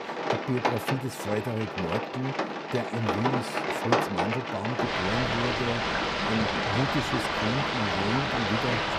der Biografie des Frederick Morton, der in Wien als Fritz Mandelbaum geboren wurde, ein jüdisches Kind in Wien, dann wieder